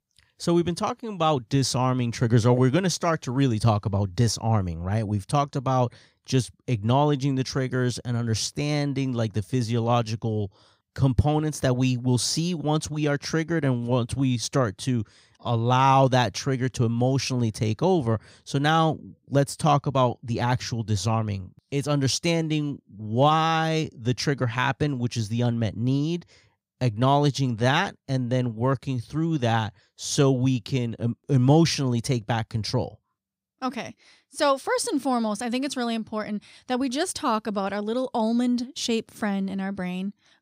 so we've been talking about disarming triggers or we're going to start to really talk about disarming right we've talked about just acknowledging the triggers and understanding like the physiological Components that we will see once we are triggered and once we start to allow that trigger to emotionally take over. So, now let's talk about the actual disarming. It's understanding why the trigger happened, which is the unmet need, acknowledging that, and then working through that so we can emotionally take back control. Okay, so first and foremost, I think it's really important that we just talk about our little almond shaped friend in our brain